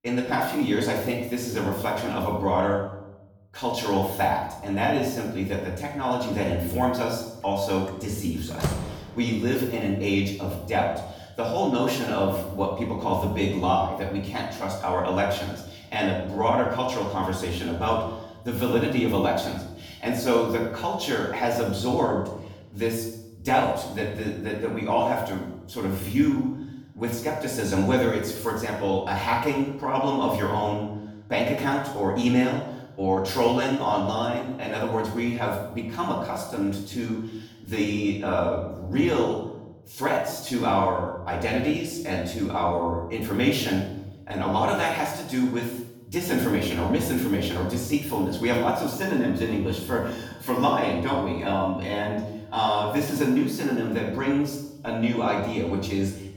in the past few years, I think this is a reflection of a broader cultural fact and that is simply that the technology that informs us also deceives us we live in an age of doubt the whole notion of what people call the big lie that we can't trust our elections and a broader cultural conversation about the validity of elections and so the culture has absorbed this doubt that the, that, that we all have to sort of view with skepticism whether it's for example a hacking problem of your own, Bank account or email or trolling online. In other words, we have become accustomed to the uh, real threats to our identities and to our information. And a lot of that has to do with disinformation or misinformation or deceitfulness. We have lots of synonyms in English for for lying, don't we? Um, and uh, this is a new synonym that brings. A new idea, which is